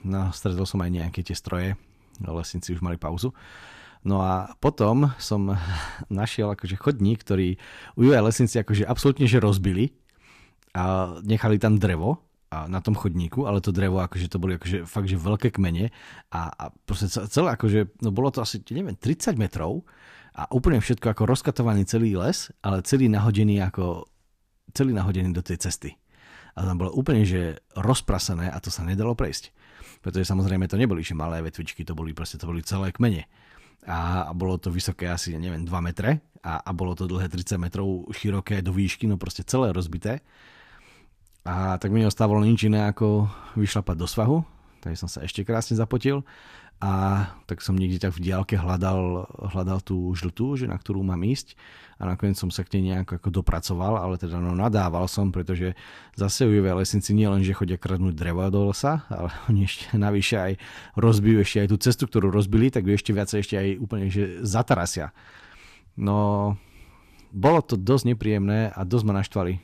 Na no, som aj nejaké tie stroje, lesníci už mali pauzu. No a potom som našiel akože chodník, ktorý ujú aj lesníci akože absolútne že rozbili a nechali tam drevo a na tom chodníku, ale to drevo, akože to boli akože fakt, že veľké kmene a, a proste celé akože, no bolo to asi, neviem, 30 metrov a úplne všetko, ako rozkatovaný celý les, ale celý nahodený, ako, celý nahodený do tej cesty. A tam bolo úplne, že rozprasené a to sa nedalo prejsť. Pretože samozrejme to neboli že malé vetvičky, to boli proste, to boli celé kmene. A, a bolo to vysoké asi, neviem, 2 metre a, a bolo to dlhé 30 metrov, široké do výšky, no proste celé rozbité. A tak mi neostávalo nič iné, ako vyšlapať do svahu. tak som sa ešte krásne zapotil. A tak som niekde tak v diálke hľadal, hľadal tú žltú, že na ktorú mám ísť. A nakoniec som sa k nej nejako ako dopracoval, ale teda no, nadával som, pretože zase u jovej lesnici nie len, že chodia kradnúť drevo do lesa, ale oni ešte navyše aj rozbijú ešte aj tú cestu, ktorú rozbili, tak ju ešte viacej ešte aj úplne že zatarasia. No bolo to dosť nepríjemné a dosť ma naštvali.